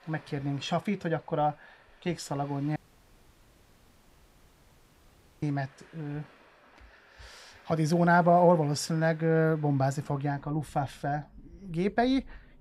megkérnénk Safit, hogy akkor a kék szalagon nyert német ö, hadizónába, ahol valószínűleg ö, bombázni fogják a Luftwaffe gépei,